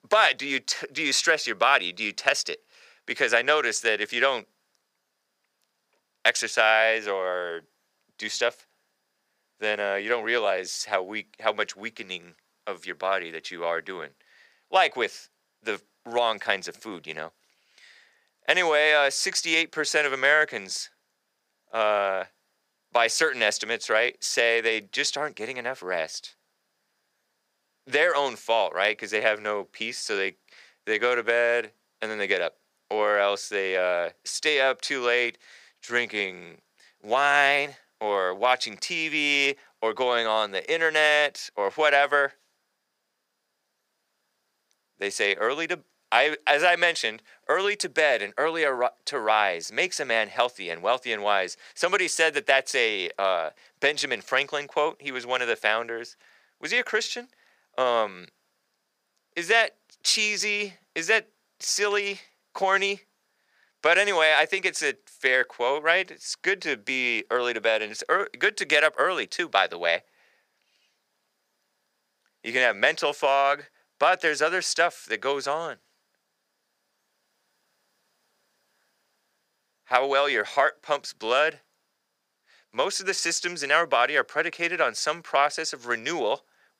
but do you, t- do you stress your body? do you test it? because i notice that if you don't exercise or do stuff, then uh, you don't realize how weak, how much weakening of your body that you are doing, like with the wrong kinds of food, you know. Anyway, sixty-eight uh, percent of Americans, uh, by certain estimates, right, say they just aren't getting enough rest. Their own fault, right, because they have no peace, so they they go to bed and then they get up, or else they uh, stay up too late, drinking wine. Or watching TV, or going on the internet, or whatever. They say early to I as I mentioned, early to bed and early to rise makes a man healthy and wealthy and wise. Somebody said that that's a uh, Benjamin Franklin quote. He was one of the founders. Was he a Christian? Um, is that cheesy? Is that silly? Corny? But anyway, I think it's a fair quote, right? It's good to be early to bed and it's er- good to get up early, too, by the way. You can have mental fog, but there's other stuff that goes on. How well your heart pumps blood. Most of the systems in our body are predicated on some process of renewal